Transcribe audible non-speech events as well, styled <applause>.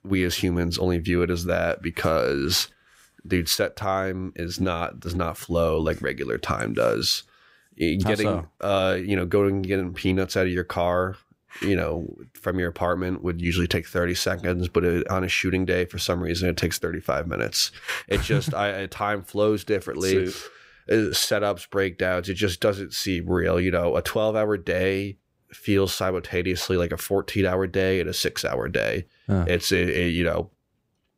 we as humans only view it as that because dude set time is not does not flow like regular time does getting so? uh you know going and getting peanuts out of your car you know from your apartment would usually take thirty seconds, but it, on a shooting day for some reason it takes thirty five minutes It just <laughs> I, I time flows differently so, it, setups breakdowns, it just doesn't seem real you know a twelve hour day feels simultaneously like a fourteen hour day and a six hour day uh, it's a, a you know